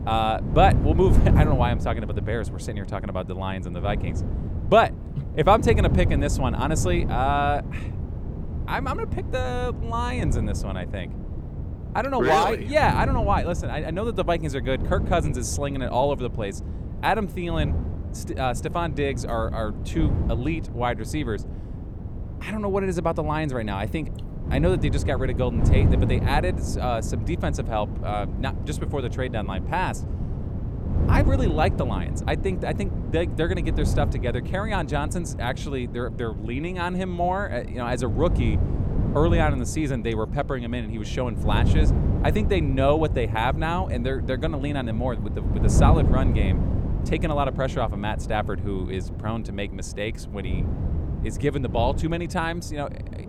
Uh, but we'll move. I don't know why I'm talking about the Bears. We're sitting here talking about the Lions and the Vikings. But if I'm taking a pick in this one, honestly, uh, I'm, I'm going to pick the Lions in this one. I think. I don't know really? why. Yeah, I don't know why. Listen, I, I know that the Vikings are good. Kirk Cousins is slinging it all over the place. Adam Thielen, St- uh, Stephon Diggs are are two elite wide receivers. I don't know what it is about the Lions right now. I think. I know that they just got rid of Golden Tate but they added uh, some defensive help uh, not just before the trade deadline passed. I really like the Lions. I think I think they are going to get their stuff together. Carryon Johnson's actually they're they're leaning on him more uh, you know as a rookie early on in the season they were peppering him in and he was showing flashes. I think they know what they have now and they're they're going to lean on him more with the with a solid run game taking a lot of pressure off of Matt Stafford who is prone to make mistakes when he is given the ball too many times, you know.